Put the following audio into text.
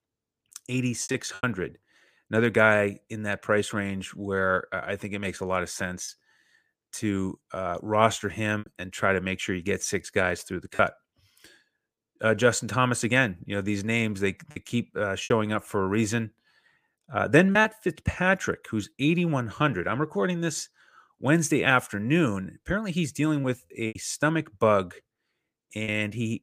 8,600. Another guy in that price range where I think it makes a lot of sense to uh, roster him and try to make sure you get six guys through the cut. Uh, Justin Thomas again. You know these names; they they keep uh, showing up for a reason. Uh, then Matt Fitzpatrick, who's 8100. I'm recording this Wednesday afternoon. Apparently, he's dealing with a stomach bug, and he